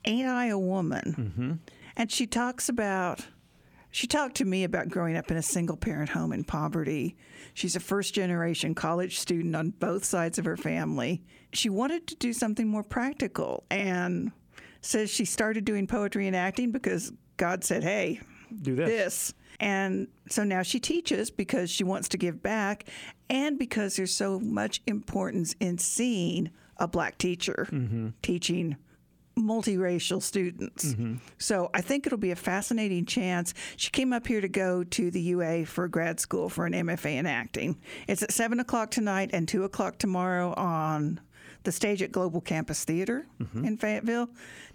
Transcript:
Ain't I a Woman? Mm-hmm. And she talks about, she talked to me about growing up in a single parent home in poverty. She's a first generation college student on both sides of her family. She wanted to do something more practical. And says she started doing poetry and acting because God said, Hey, do this this. And so now she teaches because she wants to give back and because there's so much importance in seeing a black teacher mm-hmm. teaching multiracial students. Mm-hmm. So I think it'll be a fascinating chance. She came up here to go to the UA for grad school for an MFA in acting. It's at seven o'clock tonight and two o'clock tomorrow on the stage at Global Campus Theater mm-hmm. in Fayetteville